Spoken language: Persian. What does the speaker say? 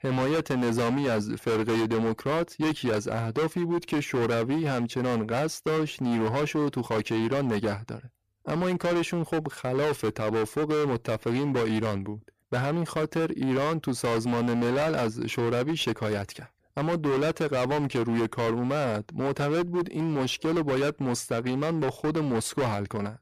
حمایت نظامی از فرقه دموکرات یکی از اهدافی بود که شوروی همچنان قصد داشت نیروهاشو تو خاک ایران نگه داره اما این کارشون خب خلاف توافق متفقین با ایران بود به همین خاطر ایران تو سازمان ملل از شوروی شکایت کرد اما دولت قوام که روی کار اومد معتقد بود این مشکل رو باید مستقیما با خود مسکو حل کنند